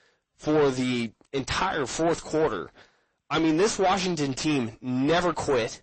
the entire fourth quarter. I mean, this Washington team never quit.